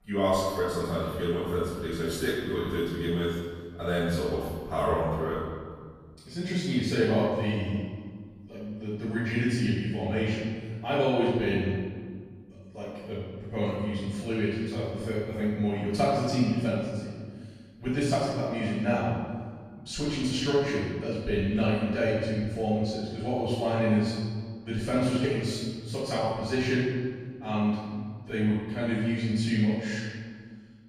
you ask for it sometimes if you go more defensively. So stick with what you are doing to begin with, and then sort of power on through it. It's interesting you say about the like the, the rigidity of your formation. I've always been like a proponent of using fluid because I, I think more you attack as a team, you defend as a team. With this tactic that I am using now, switching to structured has been night and day between performances. Because what I was finding is the defense was getting sucked out of position and. They were kind of using too much,